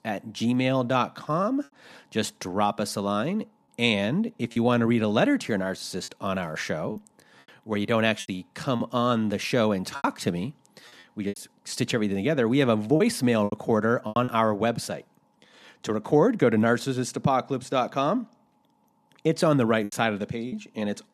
at gmail.com. Just drop us a line. And if you want to read a letter to your narcissist on our show, where you don't actually come on the show and talk to me, we just stitch everything together. We have a voicemail recorder on our website. To record, go to narcissistapocalypse.com. It's on the right side of the page and it's